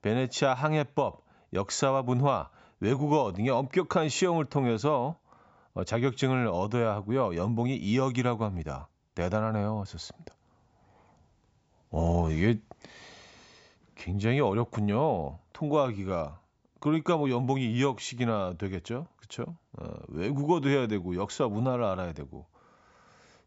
베네치아 항해법 역사와 문화 외국어 등의 엄격한 시험을 통해서 자격증을 얻어야 하고요 연봉이 (2억이라고) 합니다 대단하네요 어~ 이게 굉장히 어렵군요 통과하기가 그러니까 뭐 연봉이 (2억씩이나) 되겠죠 그쵸 그렇죠? 외국어도 해야 되고 역사 문화를 알아야 되고